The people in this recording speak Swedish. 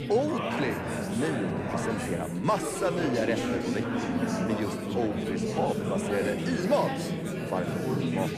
Oatly nöjet att presentera massa nya rätter på veckomenyn med just Oatlys havrebaserade i mat och varför i